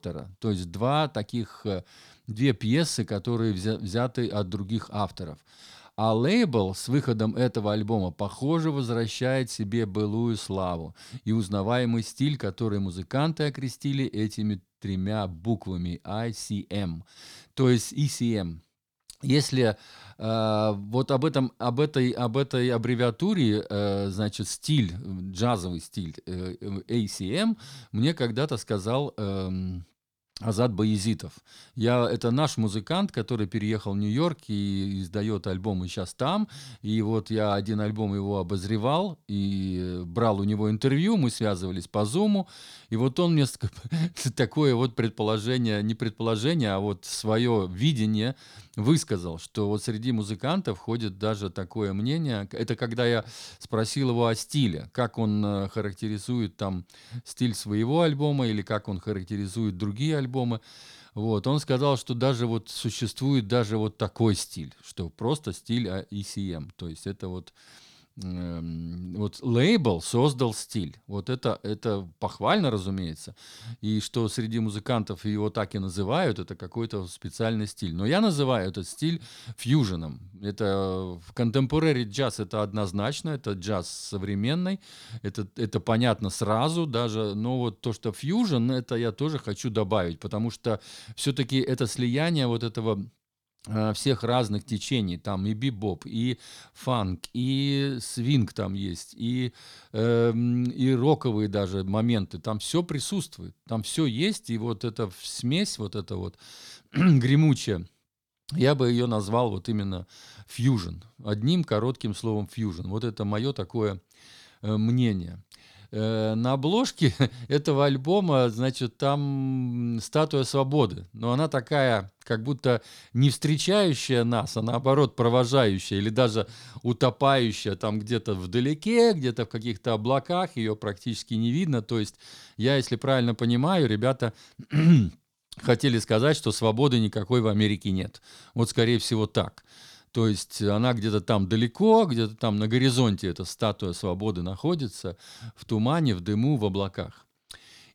То есть два таких две пьесы, которые взяты от других авторов. А лейбл с выходом этого альбома, похоже, возвращает себе былую славу и узнаваемый стиль, который музыканты окрестили этими тремя буквами ICM. То есть ECM. Если э, вот об, этом, об, этой, об этой аббревиатуре, э, значит, стиль, джазовый стиль э, ACM, мне когда-то сказал э, Азад Боязитов. Я, это наш музыкант, который переехал в Нью-Йорк и издает альбомы сейчас там. И вот я один альбом его обозревал и брал у него интервью. Мы связывались по Zoom. И вот он мне такое вот предположение, не предположение, а вот свое видение высказал, что вот среди музыкантов ходит даже такое мнение. Это когда я спросил его о стиле. Как он характеризует там стиль своего альбома или как он характеризует другие альбомы. Вот, он сказал, что даже вот существует даже вот такой стиль, что просто стиль ACM, то есть, это вот вот лейбл создал стиль. Вот это, это похвально, разумеется. И что среди музыкантов его так и называют, это какой-то специальный стиль. Но я называю этот стиль фьюженом. Это в contemporary джаз это однозначно, это джаз современный, это, это понятно сразу даже, но вот то, что фьюжен, это я тоже хочу добавить, потому что все-таки это слияние вот этого всех разных течений там и бибоп и фанк и свинг там есть и э, и роковые даже моменты там все присутствует там все есть и вот эта смесь вот это вот гремучая, я бы ее назвал вот именно фьюжен одним коротким словом фьюжен вот это мое такое мнение на обложке этого альбома, значит, там статуя свободы. Но она такая, как будто не встречающая нас, а наоборот, провожающая или даже утопающая там где-то вдалеке, где-то в каких-то облаках, ее практически не видно. То есть, я если правильно понимаю, ребята хотели сказать, что свободы никакой в Америке нет. Вот, скорее всего, так. То есть она где-то там далеко, где-то там на горизонте эта статуя свободы находится, в тумане, в дыму, в облаках.